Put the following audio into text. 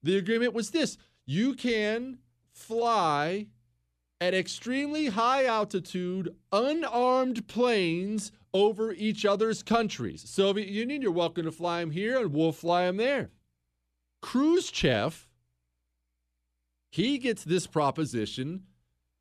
the agreement was this. you can fly at extremely high altitude, unarmed planes over each other's countries. soviet union, you're welcome to fly them here and we'll fly them there. khrushchev, he gets this proposition.